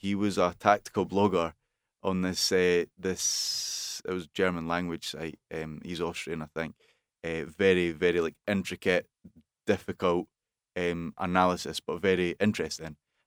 he was a tactical blogger on this uh, this. It was German language site. Um, he's Austrian, I think. Uh, very, very like intricate, difficult. Um, analysis, but very interesting.